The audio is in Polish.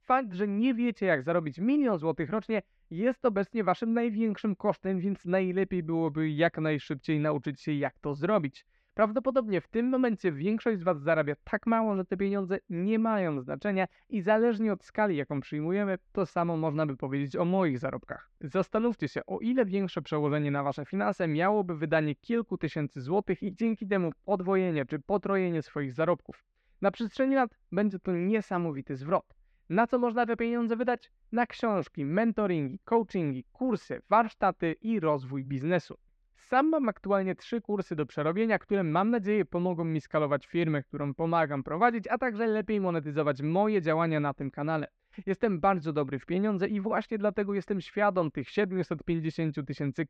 Fakt, że nie wiecie, jak zarobić milion złotych rocznie, jest obecnie waszym największym kosztem, więc najlepiej byłoby jak najszybciej nauczyć się, jak to zrobić. Prawdopodobnie w tym momencie większość z was zarabia tak mało, że te pieniądze nie mają znaczenia, i zależnie od skali, jaką przyjmujemy, to samo można by powiedzieć o moich zarobkach. Zastanówcie się, o ile większe przełożenie na wasze finanse miałoby wydanie kilku tysięcy złotych i dzięki temu podwojenie czy potrojenie swoich zarobków. Na przestrzeni lat będzie to niesamowity zwrot. Na co można te pieniądze wydać? Na książki, mentoringi, coachingi, kursy, warsztaty i rozwój biznesu. Sam mam aktualnie trzy kursy do przerobienia, które mam nadzieję pomogą mi skalować firmę, którą pomagam prowadzić, a także lepiej monetyzować moje działania na tym kanale. Jestem bardzo dobry w pieniądze i właśnie dlatego jestem świadom tych 750 tysięcy